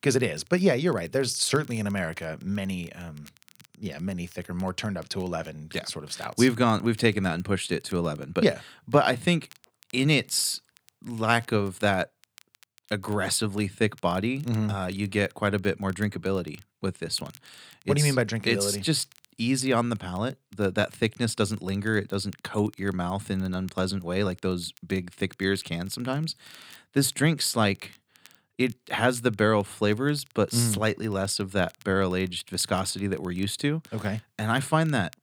it is. But yeah, you're right. There's certainly in America many, um yeah, many thicker, more turned up to 11 yeah. sort of stouts. We've gone, we've taken that and pushed it to 11. But yeah. But I think in its lack of that aggressively thick body, mm-hmm. uh, you get quite a bit more drinkability with this one. It's, what do you mean by drinkability? It's just. Easy on the palate. The that thickness doesn't linger. It doesn't coat your mouth in an unpleasant way, like those big thick beers can sometimes. This drinks like it has the barrel flavors, but mm. slightly less of that barrel-aged viscosity that we're used to. Okay. And I find that